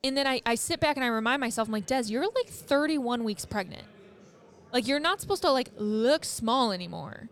and then I, I sit back and i remind myself i'm like des you're like 31 weeks pregnant like you're not supposed to like look small anymore